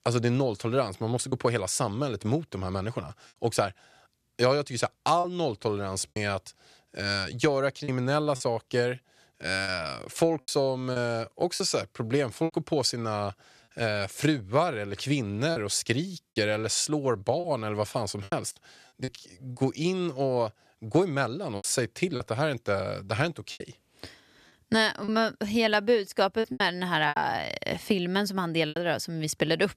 Alltså det är nolltolerans, man måste gå på hela samhället mot de här människorna. Och så här, ja, jag tycker att all nolltolerans med att eh, göra kriminella saker, eh, folk som, eh, också så här, problem, folk går på sina eh, fruar eller kvinnor och skriker eller slår barn eller vad fan som helst. De, gå in och gå emellan och säg till att det här är inte, inte okej. Okay. Nej, och man, hela budskapet med den här eh, filmen som han delade, då, som vi spelade